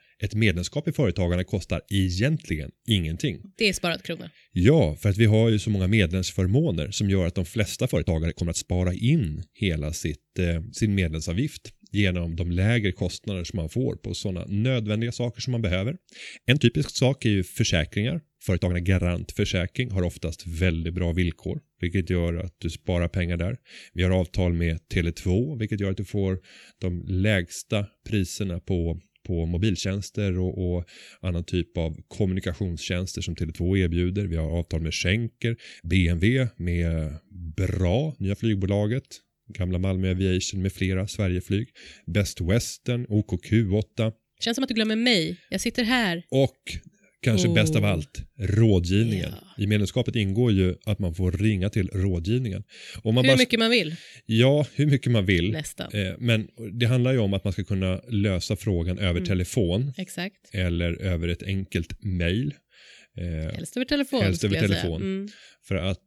ett medlemskap i företagarna kostar egentligen ingenting. Det är sparat krona. Ja, för att vi har ju så många medlemsförmåner som gör att de flesta företagare kommer att spara in hela sitt, eh, sin medlemsavgift genom de lägre kostnader som man får på sådana nödvändiga saker som man behöver. En typisk sak är ju försäkringar. Företagarna Garant Försäkring har oftast väldigt bra villkor. Vilket gör att du sparar pengar där. Vi har avtal med Tele2. Vilket gör att du får de lägsta priserna på, på mobiltjänster. Och, och annan typ av kommunikationstjänster som Tele2 erbjuder. Vi har avtal med Schenker. BMW med BRA. Nya flygbolaget. Gamla Malmö Aviation med flera. Sverigeflyg. Best Western. OKQ8. Det känns som att du glömmer mig. Jag sitter här. Och Kanske oh. bäst av allt, rådgivningen. Ja. I medlemskapet ingår ju att man får ringa till rådgivningen. Och man hur bara... mycket man vill? Ja, hur mycket man vill. Eh, men det handlar ju om att man ska kunna lösa frågan mm. över telefon. Exakt. Eller över ett enkelt mail. Helst eh, över telefon. Över telefon. Mm. För